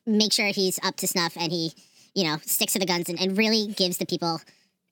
make sure he's up to snuff and he, you know, sticks to the guns and, and really gives the people